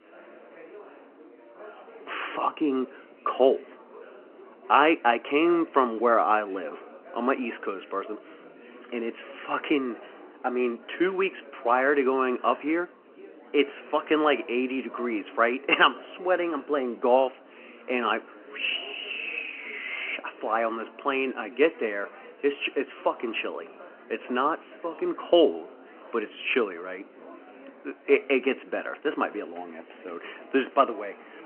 fucking cold. I I came from where I live on my east coast person, and it's fucking I mean 2 weeks prior to going up here it's fucking like 80 degrees right and I'm sweating I'm playing golf and I whoosh, I fly on this plane I get there it's it's fucking chilly it's not fucking cold but it's chilly right it it gets better this might be a long episode this by the way